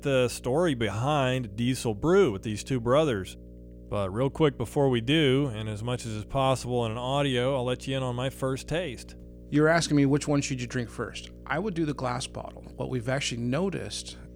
the story behind Diesel Brew with these two brothers. But real quick before we do, and as much as is possible in an audio, I'll let you in on my first taste. You're asking me which one should you drink first? I would do the glass bottle. What we've actually noticed